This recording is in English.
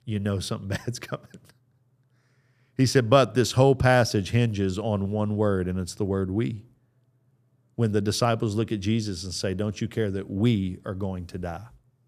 you know something bad's coming. He said, but this whole passage hinges on one word, and it's the word we. When the disciples look at Jesus and say, don't you care that we are going to die?